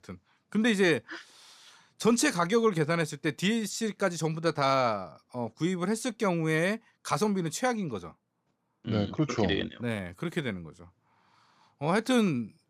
근데 이제 전체 가격을 계산했을 때 DLC까지 전부 다, 다 어, 구입을 했을 경우에 가성비는 최악인 거죠. 네, 그렇죠. 그렇게 네, 그렇게 되는 거죠. 어 하여튼